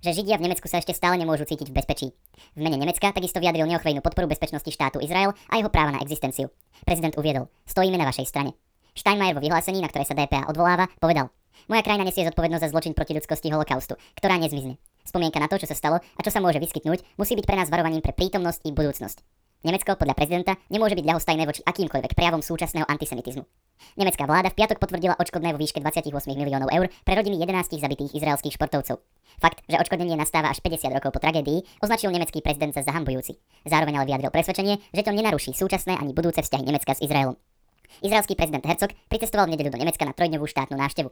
že Židia v Nemecku sa ešte stále nemôžu cítiť v bezpečí. V mene Nemecka takisto vyjadril neochvejnú podporu bezpečnosti štátu Izrael a jeho práva na existenciu. Prezident uviedol, stojíme na vašej strane. Steinmeier vo vyhlásení, na ktoré sa DPA odvoláva, povedal, moja krajina nesie zodpovednosť za zločin proti ľudskosti holokaustu, ktorá nezmizne. Spomienka na to, čo sa stalo a čo sa môže vyskytnúť, musí byť pre nás varovaním pre prítomnosť i budúcnosť. Nemecko podľa prezidenta nemôže byť ľahostajné voči akýmkoľvek prejavom súčasného antisemitizmu. Nemecká vláda v piatok potvrdila očkodné vo výške 28 miliónov eur pre rodiny 11 zabitých izraelských športovcov. Fakt, že odškodnenie nastáva až 50 rokov po tragédii, označil nemecký prezident za zahambujúci. Zároveň ale vyjadril presvedčenie, že to nenaruší súčasné ani budúce vzťahy Nemecka s Izraelom. Izraelský prezident Herzog pricestoval v nedeľu do Nemecka na trojdňovú štátnu návštevu.